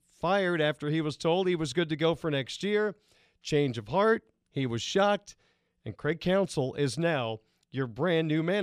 fired after he was told he was good to go for next year. Change of heart, he was shocked, and Craig Council is now your brand new